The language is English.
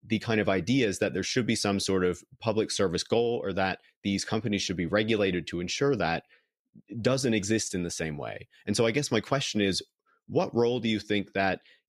the kind of ideas that there should be some sort of public service goal or that these companies should be regulated to ensure that doesn't exist in the same way. And so I guess my question is what role do you think that,